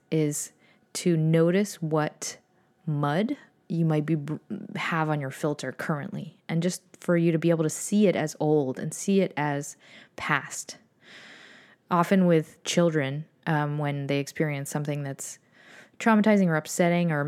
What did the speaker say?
is to notice what mud you might be have on your filter currently, and just for you to be able to see it as old and see it as past. Often with children, um, when they experience something that's Traumatizing or upsetting, or